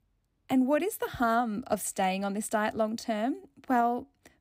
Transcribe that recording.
And what is the harm of staying on this diet long term? Well,